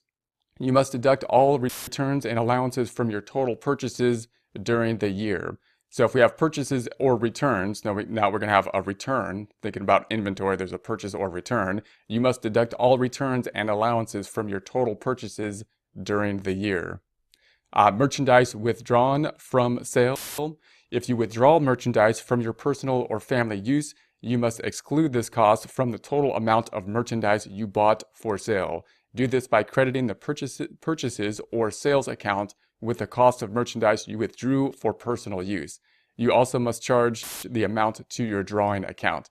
You must deduct all returns and allowances from your total purchases during the year. So, if we have purchases or returns, now, we, now we're going to have a return. Thinking about inventory, there's a purchase or return. You must deduct all returns and allowances from your total purchases during the year. Uh, merchandise withdrawn from sale. If you withdraw merchandise from your personal or family use, you must exclude this cost from the total amount of merchandise you bought for sale. Do this by crediting the purchase, purchases or sales account with the cost of merchandise you withdrew for personal use you also must charge the amount to your drawing account.